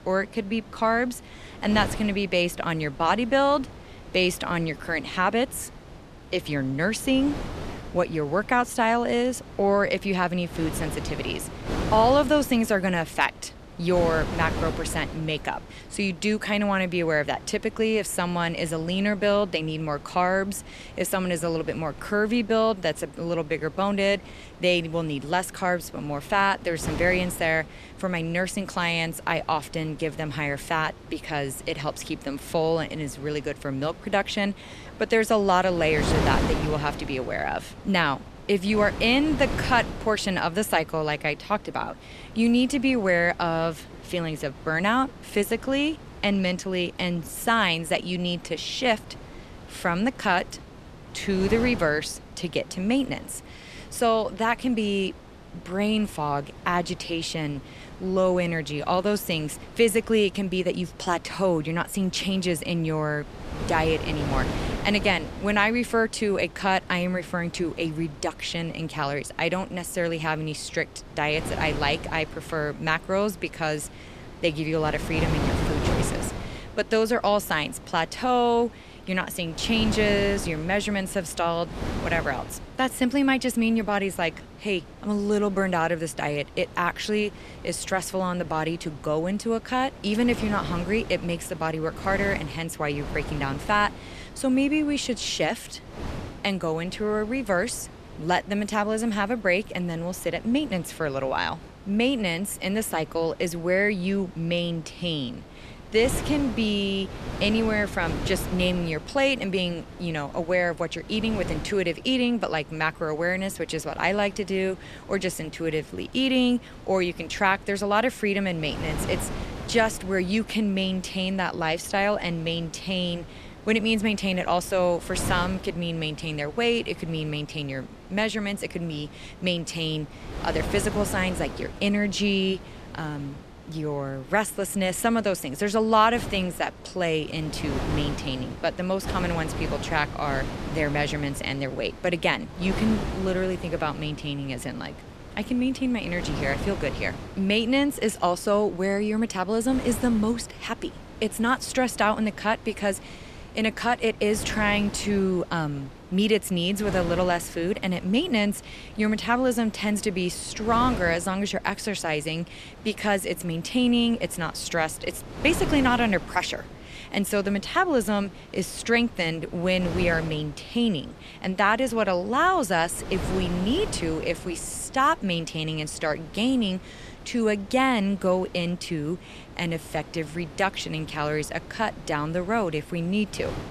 or it could be carbs. And that's gonna be based on your body build, based on your current habits, if you're nursing, what your workout style is, or if you have any food sensitivities. All of those things are gonna affect. Your macro percent makeup. So, you do kind of want to be aware of that. Typically, if someone is a leaner build, they need more carbs. If someone is a little bit more curvy build, that's a little bigger boned, they will need less carbs but more fat. There's some variance there. For my nursing clients, I often give them higher fat because it helps keep them full and is really good for milk production. But there's a lot of layers to that that you will have to be aware of. Now, if you are in the cut portion of the cycle, like I talked about, you need to be aware of feelings of burnout physically and mentally, and signs that you need to shift from the cut to the reverse to get to maintenance. So that can be brain fog, agitation, low energy, all those things. Physically, it can be that you've plateaued, you're not seeing changes in your. Diet anymore. And again, when I refer to a cut, I am referring to a reduction in calories. I don't necessarily have any strict diets that I like. I prefer macros because they give you a lot of freedom in your food choices. But those are all signs plateau, you're not seeing changes, your measurements have stalled. Whatever else. That simply might just mean your body's like, hey, I'm a little burned out of this diet. It actually is stressful on the body to go into a cut. Even if you're not hungry, it makes the body work harder and hence why you're breaking down fat. So maybe we should shift and go into a reverse, let the metabolism have a break, and then we'll sit at maintenance for a little while. Maintenance in the cycle is where you maintain. This can be anywhere from just naming your plate and being, you know, aware of what you're eating with intuitive eating, but like macro awareness, which is what I like to do, or just intuitively eating, or you can track. There's a lot of freedom and maintenance. It's just where you can maintain that lifestyle and maintain when it means maintain, it also for some could mean maintain their weight. It could mean maintain your measurements. It could be maintain other physical signs like your energy. Um, your restlessness some of those things there's a lot of things that play into maintaining but the most common ones people track are their measurements and their weight but again you can literally think about maintaining as in like i can maintain my energy here i feel good here maintenance is also where your metabolism is the most happy it's not stressed out in the cut because in a cut it is trying to um meet its needs with a little less food and at maintenance your metabolism tends to be stronger as long as you're exercising because it's maintaining it's not stressed it's Basically, not under pressure. And so the metabolism is strengthened when we are maintaining. And that is what allows us, if we need to, if we stop maintaining and start gaining, to again go into an effective reduction in calories, a cut down the road if we need to.